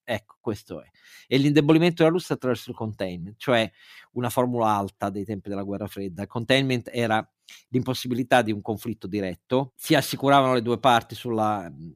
ecco questo: è e l'indebolimento della Russia attraverso il containment, cioè una formula alta dei tempi della guerra fredda. Il containment era l'impossibilità di un conflitto diretto si assicuravano le due parti sulla